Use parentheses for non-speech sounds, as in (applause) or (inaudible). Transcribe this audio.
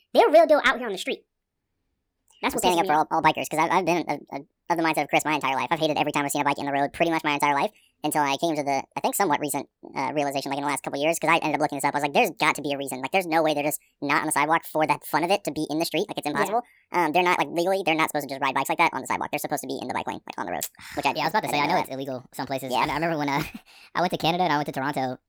They're a real deal out here on the street that's I'm what standing up me. for all, all bikers cuz i I've, I've been a, a, of the mindset of chris my entire life i've hated every time i've seen a bike in the road pretty much my entire life until i came to the i think somewhat recent uh, realization like in the last couple years cuz i ended up looking this up i was like there's got to be a reason like there's no way they're just not on the sidewalk for the fun of it to be in the street like it's impossible yeah um they're not like legally they're not supposed to just ride bikes like that on the sidewalk they're supposed to be in the bike lane like on the road which i (sighs) yeah i was about to I, say i, I know, know it's illegal some places yeah i, I remember when uh, (laughs) i went to canada and i went to toronto